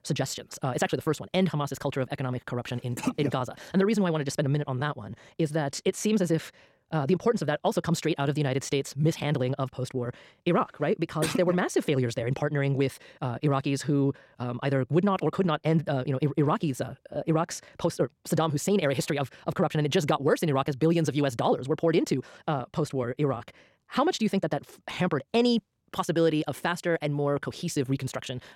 Suggestions uh, it's actually the first one end Hamas's culture of economic corruption in in yeah. Gaza and the reason why I wanted to spend a minute on that one is that it seems as if uh, the importance of that also comes straight out of the United States mishandling of post-war Iraq right because there were yeah. massive failures there in partnering with uh, Iraqis who um, either would not or could not end uh, you know I- Iraqis uh, uh, Iraq's post or Saddam Hussein era history of of corruption, and it just got worse in Iraq as billions of u s. dollars were poured into uh, post-war Iraq. How much do you think that that f- hampered any possibility of faster and more cohesive reconstruction